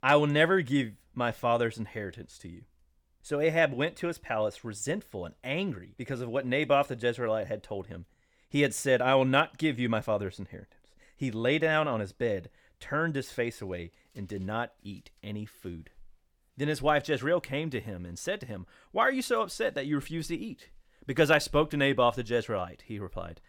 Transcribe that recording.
I will never give my father's inheritance to you. So Ahab went to his palace, resentful and angry because of what Naboth the Jezreelite had told him. He had said, I will not give you my father's inheritance. He lay down on his bed, turned his face away, and did not eat any food. Then his wife Jezreel came to him and said to him, Why are you so upset that you refuse to eat? because i spoke to naboth the jezreelite he replied